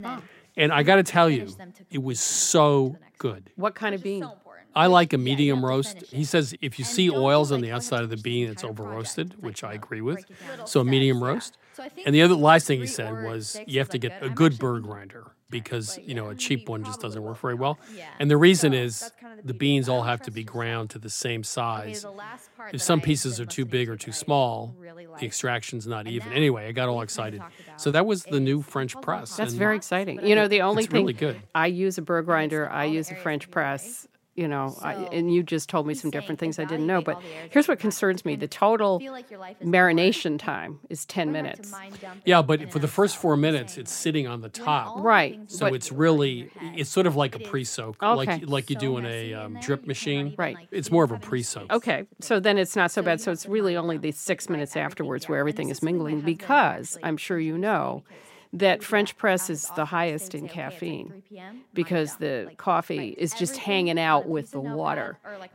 And I got to tell you, it was so good. What kind of bean? I like a medium roast. He says if you see oils on the outside of the bean it's over roasted, which I agree with. So a medium roast. And the other last thing he said was you have to get a good burr grinder because, you know, a cheap one just doesn't work very well. And the reason is the beans all have to be ground to the same size. If some pieces are too big or too small, the extraction's not even anyway. I got all excited. So that was the new French press. That's and very exciting. You it, know, the only it's thing really good. I use a burr grinder, I use a French press. You know, I, and you just told me some different things I didn't know. But here's what concerns me the total marination time is 10 minutes. Yeah, but for the first four minutes, it's sitting on the top. Right. So but, it's really, it's sort of like a pre soak, okay. like, like you do in a um, drip machine. Right. It's more of a pre soak. Okay. So then it's not so bad. So it's really only the six minutes afterwards where everything is mingling because I'm sure you know that French press is the highest in caffeine. Because the coffee is just hanging out with the water.